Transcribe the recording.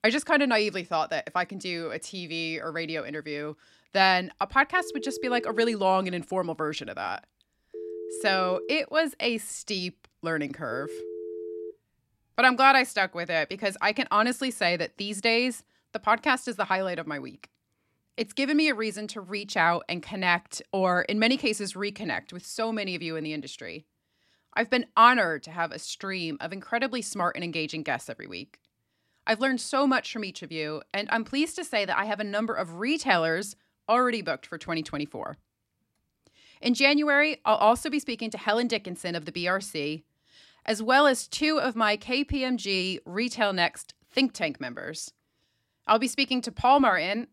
I just kind of naively thought that if I can do a TV or radio interview, then a podcast would just be like a really long and informal version of that. So it was a steep, Learning curve. But I'm glad I stuck with it because I can honestly say that these days, the podcast is the highlight of my week. It's given me a reason to reach out and connect, or in many cases, reconnect with so many of you in the industry. I've been honored to have a stream of incredibly smart and engaging guests every week. I've learned so much from each of you, and I'm pleased to say that I have a number of retailers already booked for 2024. In January, I'll also be speaking to Helen Dickinson of the BRC. As well as two of my KPMG Retail Next think tank members. I'll be speaking to Paul Martin,